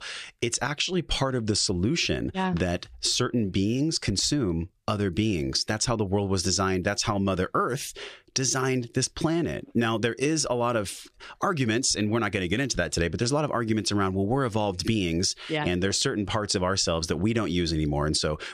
it's actually part of the solution yeah. that certain beings consume other beings that's how the world was designed that's how mother earth designed this planet. Now there is a lot of arguments, and we're not going to get into that today, but there's a lot of arguments around well, we're evolved beings yeah. and there's certain parts of ourselves that we don't use anymore. And so